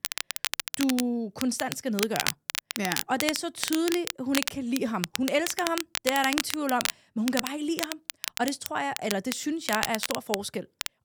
du konstant skal nedgøre? Yeah. Og det er så tydeligt at hun ikke kan lide ham. Hun elsker ham, det er der ingen tvivl om, men hun kan bare ikke lide ham. Og det tror jeg, eller det synes jeg, er stor forskel,